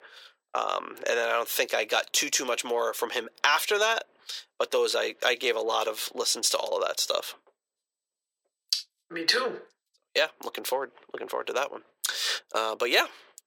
Um, and then I don't think I got too too much more from him after that. But those I, I gave a lot of listens to all of that stuff. Me too. Yeah, looking forward. Looking forward to that one. Uh, but yeah,